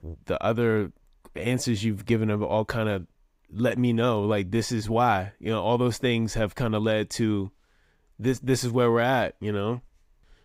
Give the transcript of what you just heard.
the other answers you've given have all kind of let me know, like this is why. You know, all those things have kinda led to this this is where we're at, you know?